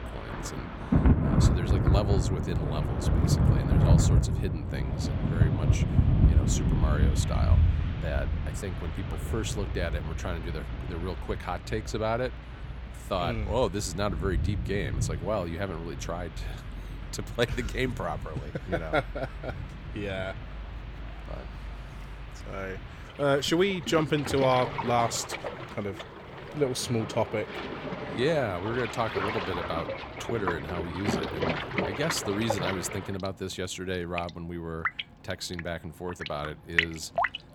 coins, and uh, so there's like levels within levels basically, and there's all sorts of hidden things and very much you know Super Mario style that I think when people first looked at it and were trying to do their their real quick hot takes about it, thought, mm. "Oh, this is not a very deep game." It's like, well, you haven't really tried to to play the game properly, you know? yeah, but. So uh, should we jump into our last kind of little small topic? Yeah, we we're going to talk a little bit about Twitter and how we use it. And I guess the reason I was thinking about this yesterday, Rob, when we were texting back and forth about it is